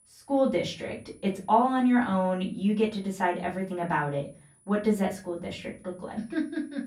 School district, it's all on your own, you get to decide everything about it. What does that school district look like?